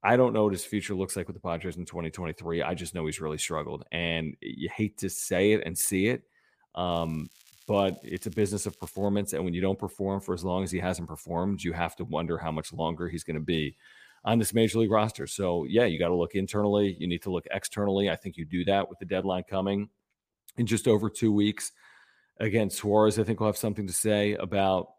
I don't know what his future looks like with the Padres in 2023. I just know he's really struggled. And you hate to say it and see it, um, but it's a business of performance. And when you don't perform for as long as he hasn't performed, you have to wonder how much longer he's going to be on this major league roster. So, yeah, you got to look internally, you need to look externally. I think you do that with the deadline coming. In just over two weeks, again, Suarez, I think will have something to say about